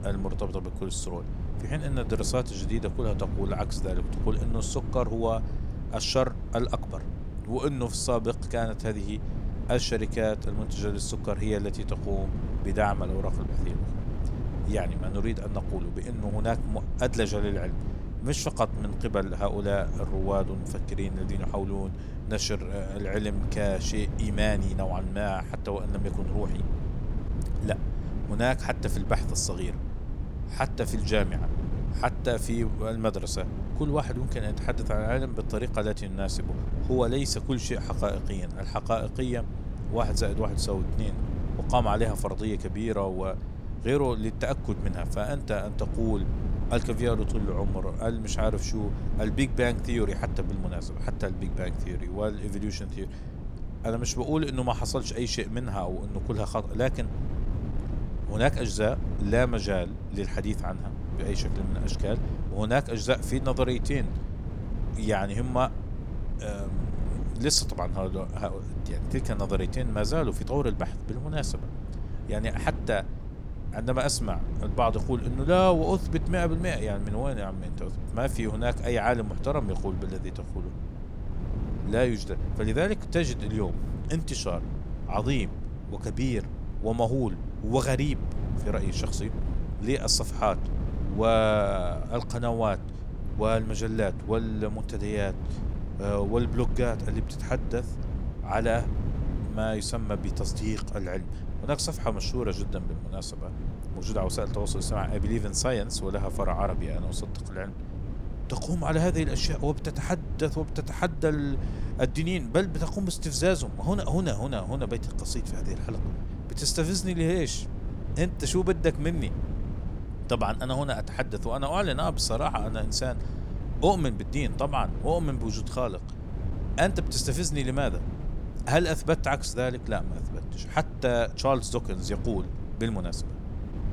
المرتبطة بالكوليسترول في حين أن الدراسات الجديدة كلها تقول عكس ذلك تقول أن السكر هو الشر الأكبر وأنه في السابق كانت هذه الشركات المنتجة للسكر هي التي تقوم بدعم الأوراق البحثية الأخرى يعني ما نريد أن نقول بأنه هناك أدلجة للعلم، مش فقط من قبل هؤلاء الرواد والمفكرين الذين يحاولون نشر العلم كشيء إيماني نوعاً ما، حتى وإن لم يكن روحي. لأ، هناك حتى في البحث الصغير، حتى في الجامعة، حتى في المدرسة، كل واحد يمكن أن يتحدث عن العلم بالطريقة التي يناسبه، هو ليس كل شيء حقائقياً، الحقائقية اثنين واحد واحد وقام عليها فرضية كبيرة و غيره للتاكد منها فانت ان تقول الكافيار طول العمر مش عارف شو البيج بانك ثيوري حتى بالمناسبه حتى البيج بانك ثيوري والايفولوشن ثيوري انا مش بقول انه ما حصلش اي شيء منها او انه كلها خطا لكن هناك اجزاء لا مجال للحديث عنها باي شكل من الاشكال وهناك اجزاء في نظريتين يعني هما أم... لسه طبعا هلو... هلو... هلو... يعني تلك النظريتين ما زالوا في طور البحث بالمناسبه يعني حتى عندما اسمع البعض يقول انه لا واثبت 100% يعني من وين يا عمي انت اثبت؟ ما في هناك اي عالم محترم يقول بالذي تقوله. لا يوجد، فلذلك تجد اليوم انتشار عظيم وكبير ومهول وغريب في رايي الشخصي للصفحات والقنوات والمجلات والمنتديات والبلوجات اللي بتتحدث على ما يسمى بتصديق العلم. هناك صفحه مشهوره جدا بالمناسبه موجودة على وسائل التواصل الاجتماعي I in ولها فرع عربي أنا أصدق العلم تقوم على هذه الأشياء وبتتحدث وبتتحدى الدينين بل بتقوم باستفزازهم هنا هنا هنا هنا بيت القصيد في هذه الحلقة بتستفزني ليش؟ أنت شو بدك مني؟ طبعا أنا هنا أتحدث وأنا أعلن آه بصراحة أنا إنسان أؤمن بالدين طبعا وأؤمن بوجود خالق أنت بتستفزني لماذا؟ هل أثبت عكس ذلك؟ لا ما أثبتش حتى تشارلز دوكنز يقول بالمناسبة